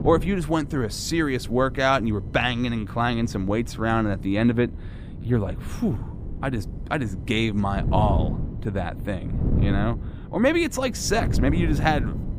Or if you just went through a serious workout and you were banging and clanging some weights around and at the end of it, you're like, "Phew, I just I just gave my all to that thing, you know?" Or maybe it's like sex. Maybe you just had